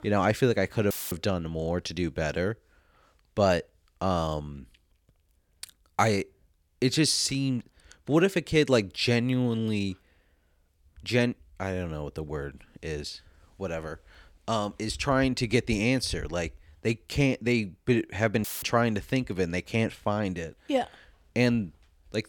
you know, I feel like I could have done more to do better. but um i it just seemed what if a kid like genuinely gen i don't know what the word is, whatever um is trying to get the answer like they can't they b- have been trying to think of it and they can't find it yeah and